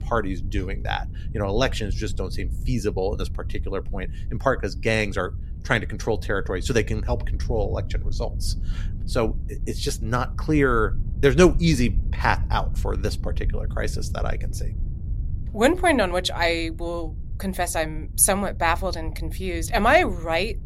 parties doing that? You know, elections just don't seem feasible in this particular point, in part because gangs are trying to control territory so they can help control election results. So it's just not clear. There's no easy path out for this particular crisis that I can see. One point on which I will confess I'm somewhat baffled and confused. Am I right